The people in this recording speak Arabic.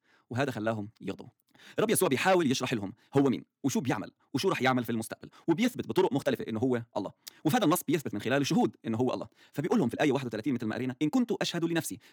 وهذا خلاهم يغضبوا الرب يسوع بيحاول يشرح لهم هو مين وشو بيعمل وشو راح يعمل في المستقبل وبيثبت بطرق مختلفة إنه هو الله وفي هذا النص بيثبت من خلال الشهود إنه هو الله فبيقولهم في الآية 31 مثل ما قرينا إن كنت أشهد لنفسي